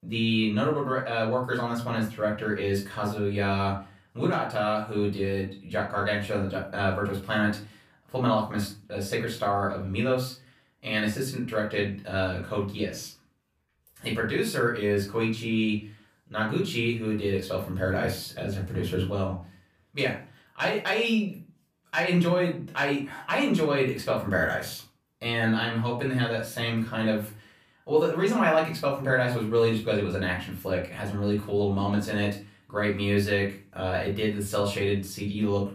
the notable dire- uh, workers on this one is director is Kazuya Murata who did Gar- Gargantua and the uh, Virtuous Planet, Fullmetal Alchemist uh, Sacred Star of Milos and assistant directed uh, Code Geass. A producer is Koichi Naguchi, who did Expel from Paradise as a producer as well. Yeah, I, I I enjoyed I I enjoyed Expel from Paradise, and I'm hoping they have that same kind of. Well, the reason why I like Expel from Paradise was really just because it was an action flick, It has some really cool little moments in it, great music. Uh, it did the cel shaded CD look